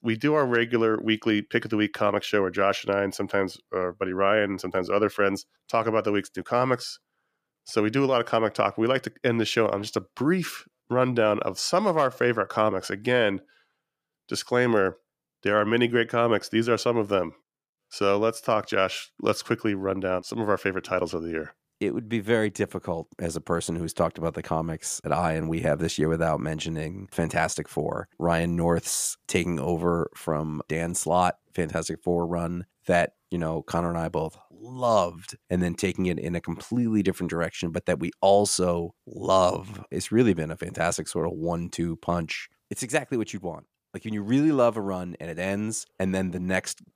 we do our regular weekly pick of the week comic show where josh and i and sometimes our buddy ryan and sometimes other friends talk about the week's new comics so we do a lot of comic talk we like to end the show on just a brief Rundown of some of our favorite comics. Again, disclaimer, there are many great comics. These are some of them. So let's talk, Josh. Let's quickly run down some of our favorite titles of the year. It would be very difficult as a person who's talked about the comics that I and we have this year without mentioning Fantastic Four. Ryan North's taking over from Dan Slot, Fantastic Four run that you know connor and i both loved and then taking it in a completely different direction but that we also love it's really been a fantastic sort of one-two punch it's exactly what you'd want like when you really love a run and it ends and then the next